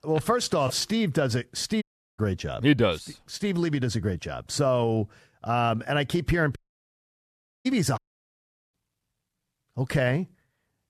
well first off Steve does it Steve great job he does St- Steve Levy does a great job so um, and I keep hearing people Levy's a okay